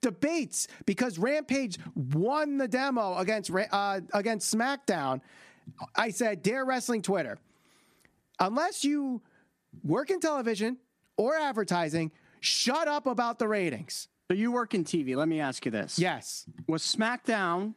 debates because rampage won the demo against uh, against Smackdown I said dare wrestling Twitter Unless you work in television or advertising, shut up about the ratings. So, you work in TV. Let me ask you this. Yes. Was SmackDown